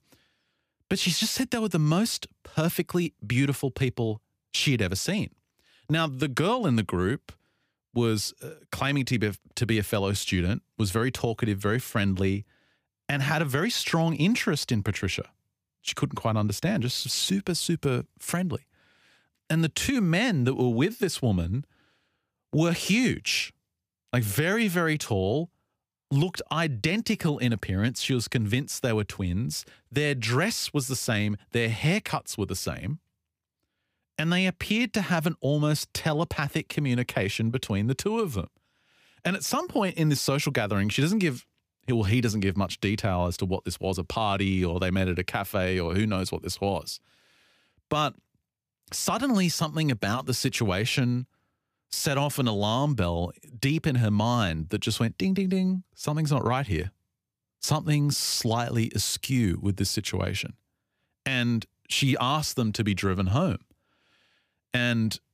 but she just said they were the most perfectly beautiful people she had ever seen. Now, the girl in the group was uh, claiming to be, to be a fellow student, was very talkative, very friendly, and had a very strong interest in Patricia. She couldn't quite understand, just super, super friendly. And the two men that were with this woman were huge, like very, very tall. Looked identical in appearance. She was convinced they were twins. Their dress was the same. Their haircuts were the same. And they appeared to have an almost telepathic communication between the two of them. And at some point in this social gathering, she doesn't give, well, he doesn't give much detail as to what this was a party or they met at a cafe or who knows what this was. But suddenly something about the situation set off an alarm bell deep in her mind that just went, ding, ding, ding, something's not right here. Something's slightly askew with this situation. And she asked them to be driven home. And